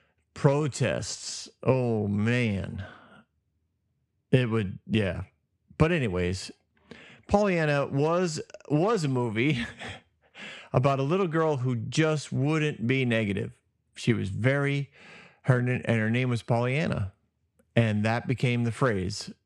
protests. Oh man. It would, yeah. But, anyways, Pollyanna was, was a movie about a little girl who just wouldn't be negative. She was very, her and her name was Pollyanna. And that became the phrase.